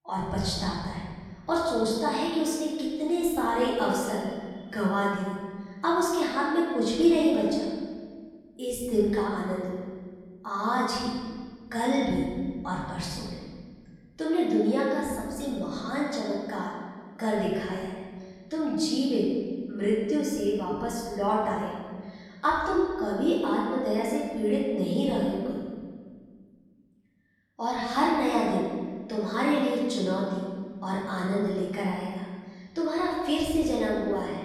और पछताता है और सोचता है कि उसने कितने सारे अवसर गवा दिए अब उसके हाथ में कुछ भी नहीं बचा इस दिन का आनंद लो आज ही कल भी और परसों भी तुमने दुनिया का सबसे महान चमत्कार कर दिखाया है तुम तुम जीवित मृत्यु से से वापस हो। अब तुम कभी आत्मदया पीडित नहीं और हर नया दिन तुम्हारे लिए चुनौती और आनंद लेकर आएगा तुम्हारा फिर से जन्म हुआ है